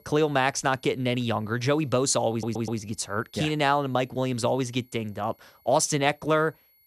Khalil Mack's not getting any younger. Joey Bosa always gets hurt. Keenan yeah. Allen and Mike Williams always get dinged up. Austin Eckler,